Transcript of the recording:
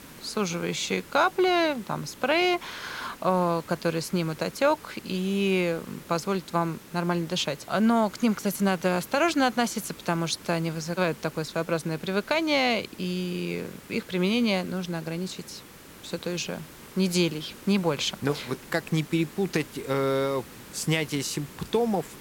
капли, там спреи, э, которые снимут отек и позволят вам нормально дышать. Но к ним, кстати, надо осторожно относиться, потому что они вызывают такое своеобразное привыкание, и их применение нужно ограничить все той же неделей, не больше. Ну, вот как не перепутать э, снятие симптомов.